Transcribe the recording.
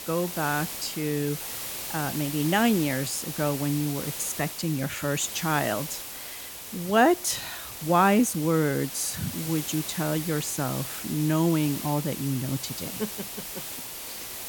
go back to uh maybe 9 years ago when you were expecting your first child, what wise words would you tell yourself knowing all that you know today?